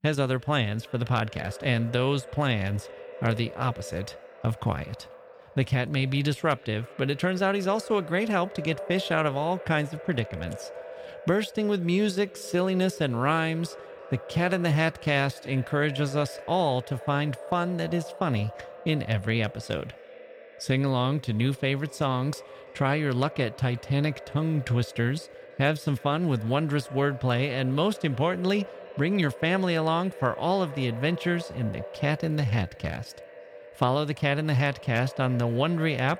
Has other plans for the podcast, and those plans are the opposite of quiet. The cat may be disruptive, but it turns out he's also a great help to get fish out of all kinds of predicaments. Bursting with music, silliness, and rhymes, the cat in the hat cast encourages us all to find fun that is funny in every episode. Sing along to new favorite songs, try your luck at titanic tongue twisters, have some fun with wondrous wordplay, and most importantly, Bring your family along for all of the adventures in The Cat in the Hat cast. Follow The Cat in the Hat cast on the Wondery